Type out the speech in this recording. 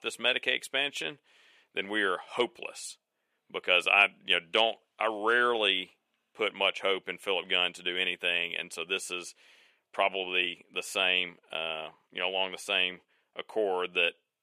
this medicaid expansion, then we are hopeless because i, you know, don't, i rarely, Put much hope in Philip Gunn to do anything. And so this is probably the same, uh, you know, along the same accord that